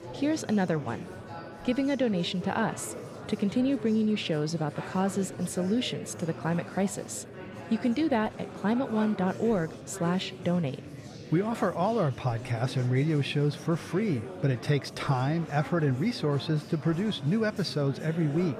here's another one giving a donation to us to continue bringing you shows about the causes and solutions to the climate crisis you can do that at climateone.org slash donate we offer all our podcasts and radio shows for free but it takes time effort and resources to produce new episodes every week